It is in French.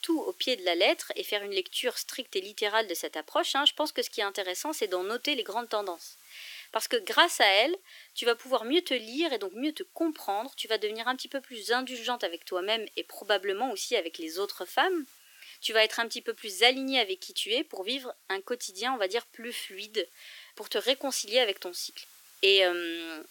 tout au pied de la lettre et faire une lecture stricte et littérale de cette approche, hein, je pense que ce qui est intéressant, c'est d'en noter les grandes tendances. Parce que grâce à elles, tu vas pouvoir mieux te lire et donc mieux te comprendre, tu vas devenir un petit peu plus indulgente avec toi-même et probablement aussi avec les autres femmes, tu vas être un petit peu plus aligné avec qui tu es pour vivre un quotidien, on va dire, plus fluide, pour te réconcilier avec ton cycle. Et. Euh,